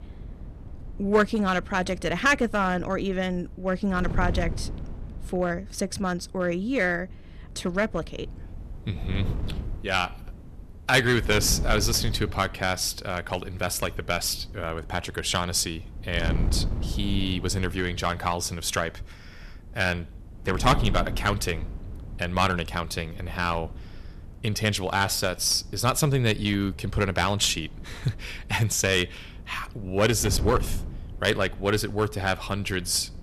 working on a project at a hackathon or even working on a project for six months or a year to replicate mm-hmm. yeah i agree with this i was listening to a podcast uh, called invest like the best uh, with patrick o'shaughnessy and he was interviewing john collison of stripe and they were talking about accounting and modern accounting and how intangible assets is not something that you can put on a balance sheet and say what is this worth right like what is it worth to have hundreds